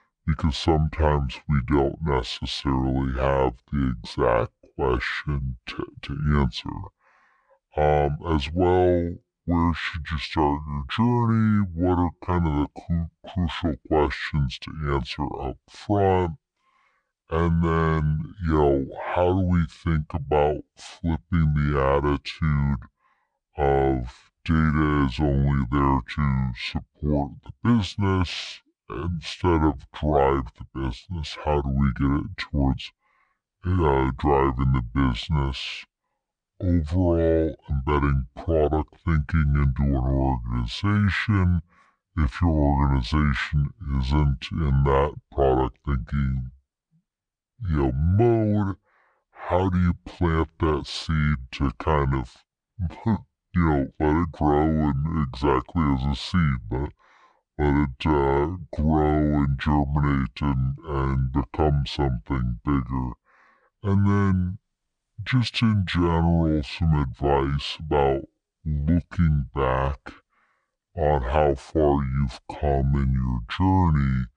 because sometimes we don't necessarily have the exact question t- to answer um, as well where should you start your journey what are kind of the cu- crucial questions to answer up front and then you know how do we think about flipping the attitude of data is only there to support the business instead of drive the business how do we get it towards uh, driving the business overall embedding product thinking into an organization if your organization isn't in that product thinking you know mode how do you plant that seed to kind of you know let it grow and exactly as a seed but let it uh, grow and germinate and, and become something bigger. And then, just in general, some advice about looking back on how far you've come in your journey.